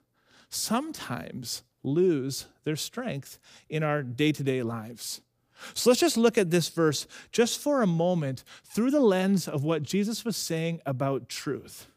sometimes lose their strength in our day to day lives. So let's just look at this verse just for a moment through the lens of what Jesus was saying about truth.